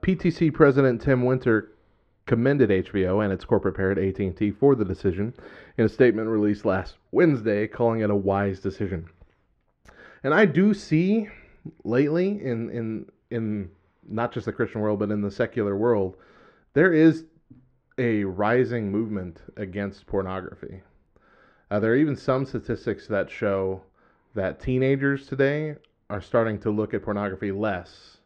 "PTC President Tim Winter commended HBO and its corporate parent AT and T for the decision in a statement released last Wednesday, calling it a wise decision." And I do see lately in in. In not just the Christian world, but in the secular world, there is a rising movement against pornography. Uh, there are even some statistics that show that teenagers today are starting to look at pornography less,